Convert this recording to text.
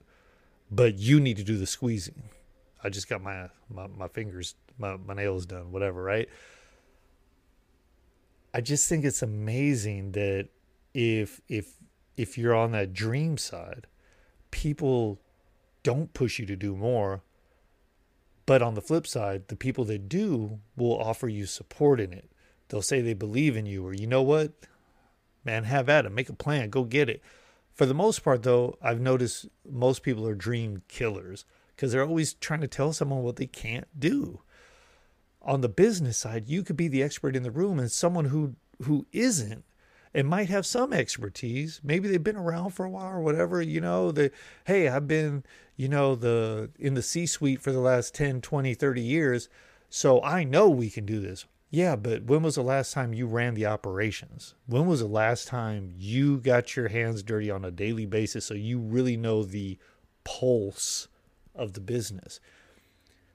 but you need to do the squeezing i just got my my, my fingers my, my nails done whatever right i just think it's amazing that if if if you're on that dream side people don't push you to do more but on the flip side the people that do will offer you support in it they'll say they believe in you or you know what man have at it make a plan go get it for the most part though i've noticed most people are dream killers cuz they're always trying to tell someone what they can't do on the business side you could be the expert in the room and someone who who isn't it might have some expertise. Maybe they've been around for a while or whatever. you know the, hey, I've been, you know, the, in the C-suite for the last 10, 20, 30 years. So I know we can do this. Yeah, but when was the last time you ran the operations? When was the last time you got your hands dirty on a daily basis so you really know the pulse of the business?